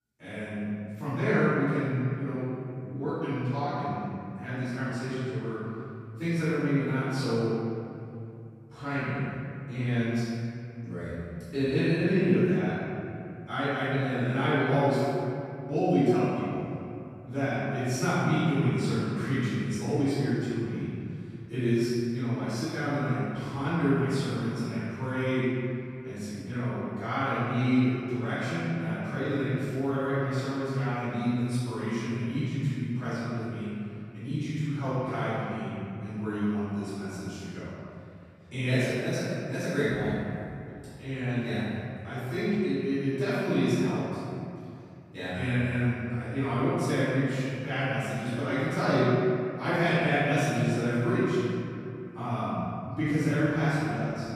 and from there we can you know work and talk and have these conversations over things that are maybe not so primary and right and and any of that I, I and, and I will always boldly tell people that it's not me doing the sermon preaching; it's the Holy Spirit through me. It is you know I sit down and I ponder my sermons and I pray, and I say, you know God, I need direction. I pray the night before I write my sermons. God, I need inspiration. I need you to be present with me. I need you to help guide me and where you want this message to go. And, that's a that's a that's a great point. And yeah. I think it it definitely has helped, yeah. And, and I, you know, I wouldn't say I preach bad messages, but I can tell you, I've had bad messages that I've preached. Um, because every pastor does.